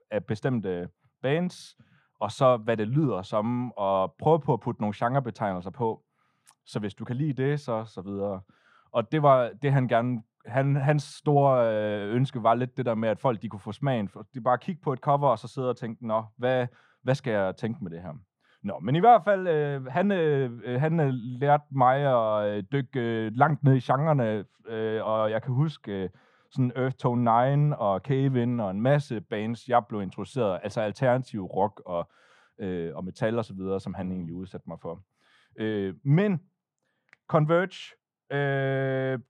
af bestemte bands, og så hvad det lyder som, og prøve på at putte nogle genrebetegnelser på. Så hvis du kan lide det, så, så videre. Og det var det, han gerne... Han, hans store ønske var lidt det der med, at folk de kunne få smagen. De bare kigge på et cover, og så sidde og tænke, hvad, hvad skal jeg tænke med det her? Nå, men i hvert fald øh, han øh, han har lært mig at øh, dykke øh, langt ned i genrerne øh, og jeg kan huske øh, sådan Earth Tone 9 og Kevin og en masse bands jeg blev introduceret. Altså alternativ rock og øh, og metal og så videre som han egentlig udsatte mig for. Øh, men Converge øh,